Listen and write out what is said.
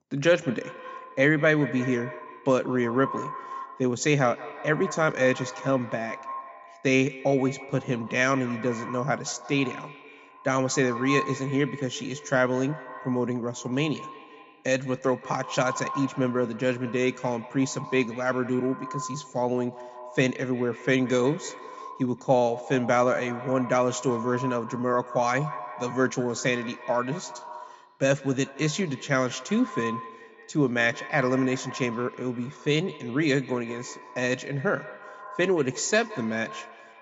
the Judgment Day. Everybody would be here but Rhea Ripley. They will say how every time Edge has come back, they always put him down and he doesn't know how to stay down. Don will say that Rhea isn't here because she is traveling promoting WrestleMania. Edge would throw pot shots at each member of the Judgment Day, calling Priest a big Labradoodle because he's following Finn everywhere Finn goes. He would call Finn Balor a $1 store version of Jamura Kwai, the virtual insanity artist. Beth would then issue the challenge to Finn to a match at Elimination Chamber. It would be Finn and Rhea going against Edge and her. Finn would accept the match,